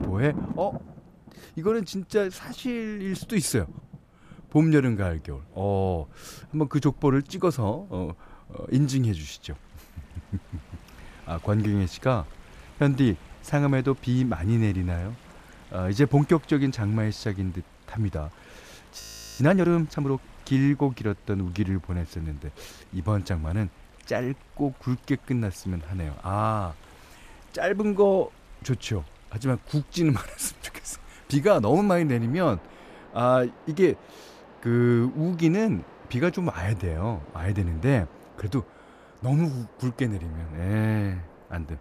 어, 이거는 진짜 사실일 수도 있어요. 봄, 여름, 가을, 겨울. 어, 한번 그 족보를 찍어서 어, 어, 인증해 주시죠. 아, 권경혜 씨가, 현디, 상암에도 비 많이 내리나요? 어, 이제 본격적인 장마의 시작인 듯 합니다. 지난 여름 참으로 길고 길었던 우기를 보냈었는데, 이번 장마는 짧고 굵게 끝났으면 하네요. 아, 짧은 거 좋죠. 하지만 굵지는 말았으면 좋겠어요. 비가 너무 많이 내리면, 아, 이게, 그, 우기는 비가 좀 와야 돼요. 와야 되는데, 그래도 너무 굵게 내리면, 에, 안 돼.